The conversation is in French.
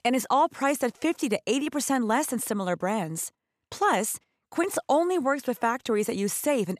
And is all priced at 50 to 80% less than similar brands. Plus, Quince only works with factories that use safe and